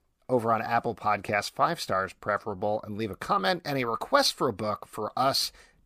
Over on Apple Podcast Five Stars, preferable, and leave a comment and a request for a book for us